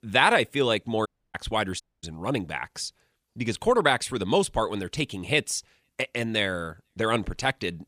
that I feel like more impacts wide receivers and running backs, because quarterbacks for the most part, when they're taking hits and they're they're unprotected,